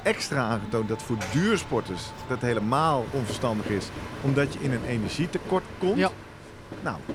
extra aangetoond dat voor duursporters dat helemaal onverstandig is. Omdat je in een energietekort komt. Ja. Nou,